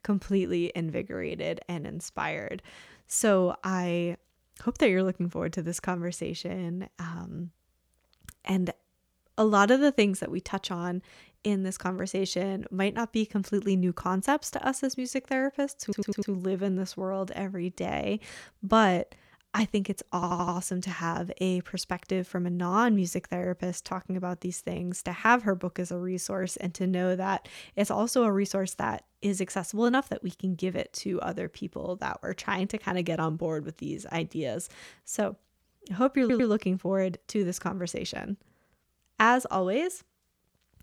completely invigorated and inspired so I hope that you're looking forward to this conversation um and a lot of the things that we touch on in this conversation might not be completely new concepts to us as music therapists who live in this world every day, but I think it's awesome to have a perspective from a non music therapist talking about these things, to have her book as a resource, and to know that it's also a resource that is accessible enough that we can give it to other people that are trying to kind of get on board with these ideas. So I hope you're looking forward to this conversation. As always,